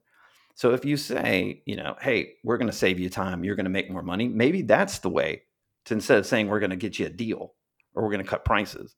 So if you say, you know, hey, we're going to save you time. You're going to make more money. Maybe that's the way to instead of saying we're going to get you a deal or we're going to cut prices,